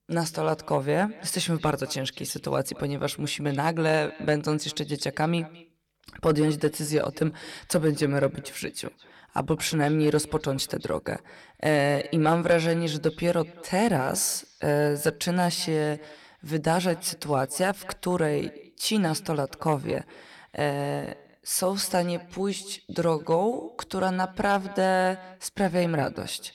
nastolatkowie, jesteśmy w bardzo ciężkiej sytuacji, ponieważ musimy nagle, będąc jeszcze dzieciakami, podjąć decyzję o tym, co będziemy robić w życiu. Aby przynajmniej rozpocząć tę drogę. E, I mam wrażenie, że dopiero teraz e, zaczyna się wydarzać sytuacja, w której ci nastolatkowie e, są w stanie pójść drogą, która naprawdę sprawia im radość.